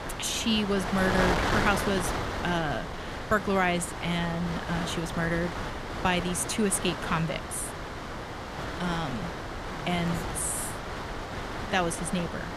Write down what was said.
she was murdered. Her house was uh, burglarized and uh, she was murdered by these two escaped convicts. Um, oh, and that was his neighbor.